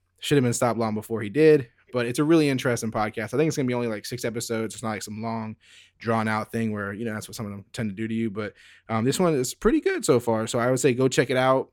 should have been stopped long before he did but it's a really interesting podcast i think it's going to be only like six episodes it's not like some long drawn out thing where you know that's what some of them tend to do to you but um, this one is pretty good so far so i would say go check it out